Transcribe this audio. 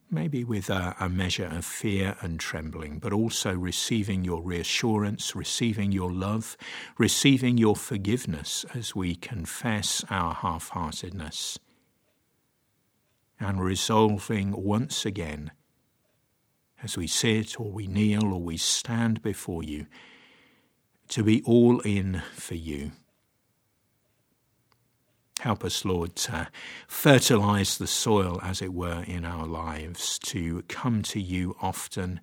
Maybe with a measure of fear and trembling, but also receiving your reassurance, receiving your love, receiving your forgiveness as we confess our half heartedness. And resolving once again, as we sit or we kneel or we stand before you, to be all in for you. Help us, Lord, to fertilise the soil, as it were, in our lives, to come to you often,